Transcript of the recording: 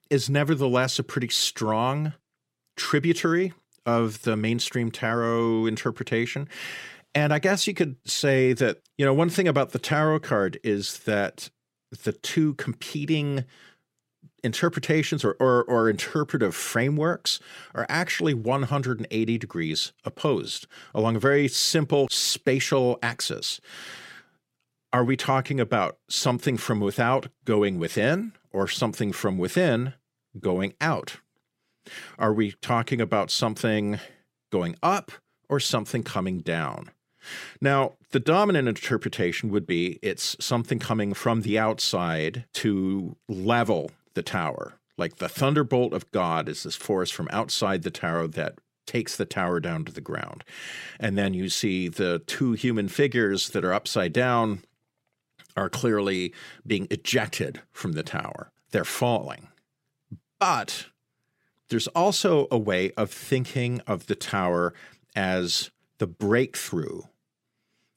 is nevertheless a pretty strong tributary of the mainstream tarot interpretation. And I guess you could say that, you know, one thing about the tarot card is that the two competing interpretations or, or, or interpretive frameworks are actually 180 degrees opposed along a very simple spatial axis. Are we talking about something from without going within or something from within? Going out. Are we talking about something going up or something coming down? Now, the dominant interpretation would be it's something coming from the outside to level the tower. Like the thunderbolt of God is this force from outside the tower that takes the tower down to the ground. And then you see the two human figures that are upside down are clearly being ejected from the tower, they're falling. But there's also a way of thinking of the tower as the breakthrough,